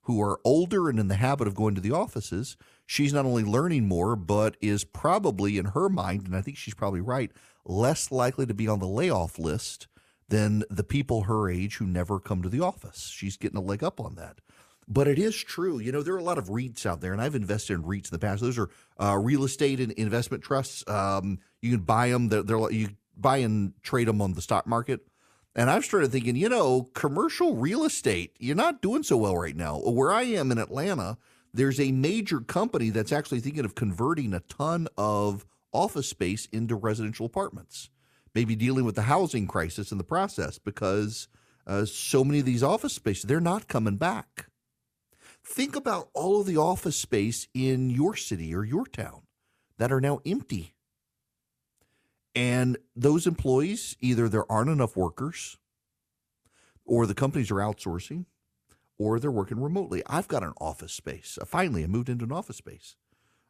who are older and in the habit of going to the offices She's not only learning more but is probably in her mind, and I think she's probably right, less likely to be on the layoff list than the people her age who never come to the office. She's getting a leg up on that. But it is true. you know there are a lot of REITs out there and I've invested in REITs in the past. Those are uh, real estate and investment trusts. Um, you can buy them they're like you buy and trade them on the stock market. And I've started thinking, you know, commercial real estate, you're not doing so well right now where I am in Atlanta, there's a major company that's actually thinking of converting a ton of office space into residential apartments, maybe dealing with the housing crisis in the process because uh, so many of these office spaces, they're not coming back. Think about all of the office space in your city or your town that are now empty. And those employees, either there aren't enough workers or the companies are outsourcing. Or they're working remotely. I've got an office space. Finally, I moved into an office space.